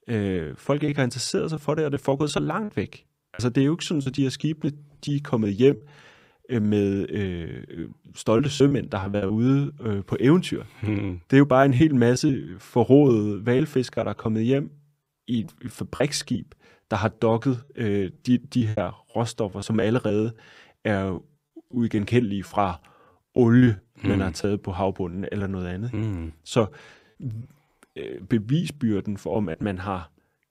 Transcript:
øh, folk ikke har interesseret sig for det, og det foregår så langt væk. Altså, det er jo ikke sådan, at så de her skibene, de er kommet hjem øh, med øh, stolte sømænd, der har været ude øh, på eventyr. Mm-hmm. Det er jo bare en hel masse forrådede valfiskere, der er kommet hjem i et fabriksskib, der har docket øh, de, de her råstoffer, som allerede er uigenkendelige fra olie, mm-hmm. man har taget på havbunden eller noget andet. Mm-hmm. Så bevisbyrden for om, at man har